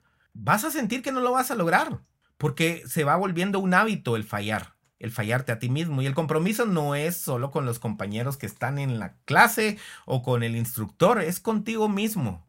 vas a sentir que no lo vas a lograr. Porque se va volviendo un hábito el fallar, el fallarte a ti mismo. Y el compromiso no es solo con los compañeros que están en la clase o con el instructor, es contigo mismo.